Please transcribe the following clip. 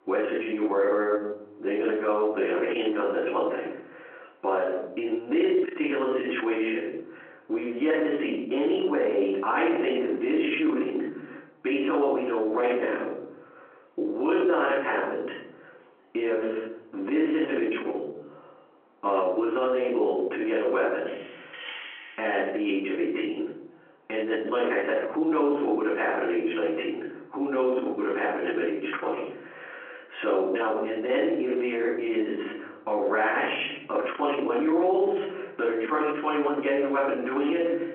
West Virginia, wherever they're going to go, they're going to have a handgun. That's one thing. But in this particular situation, we've yet to see any way. I think this shooting, based on what we know right now, would not have happened if this individual uh, was unable to get a weapon at the age of 18. And then, like I said, who knows what would have happened at age 19? Who knows what would have happened to him at age twenty? So now and then, if there is a rash of twenty-one-year-olds that are turning twenty-one, getting the weapon, and doing it,